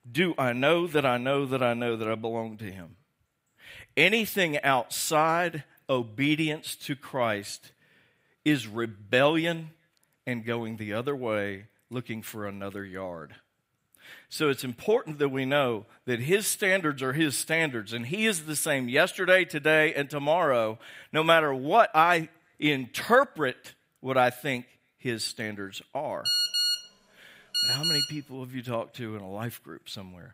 Do I know that I know that I know that I belong to Him? Anything outside obedience to Christ is rebellion and going the other way, looking for another yard. So it's important that we know that his standards are his standards and he is the same yesterday today and tomorrow no matter what I interpret what I think his standards are But how many people have you talked to in a life group somewhere